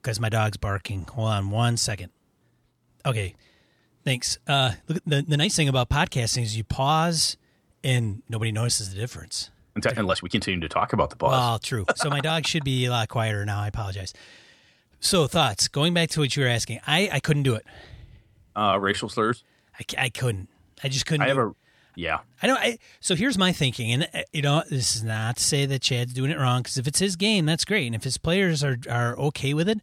my dog's barking. Hold on one second. Okay, thanks. Look, uh, the the nice thing about podcasting is you pause, and nobody notices the difference. Unless, t- unless we continue to talk about the pause. Oh, well, true. So my dog should be a lot quieter now. I apologize. So thoughts going back to what you were asking, I, I couldn't do it. Uh, racial slurs. I, I couldn't. I just couldn't. I do have it. A, Yeah. Yeah i know i so here's my thinking and you know this is not to say that chad's doing it wrong because if it's his game that's great and if his players are are okay with it